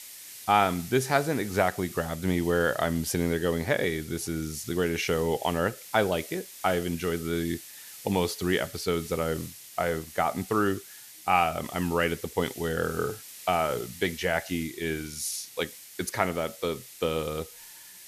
um this hasn't exactly grabbed me where I'm sitting there going hey this is the greatest show on earth I like it I've enjoyed the almost three episodes that i've I've gotten through um I'm right at the point where uh big Jackie is like it's kind of that the the